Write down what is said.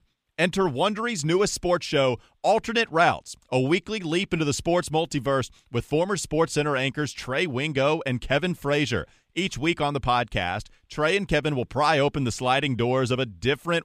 Enter Wondery's newest sports show, Alternate Routes, a weekly leap into the sports multiverse with former Sports Center anchors Trey Wingo and Kevin Frazier. Each week on the podcast, Trey and Kevin will pry open the sliding doors of a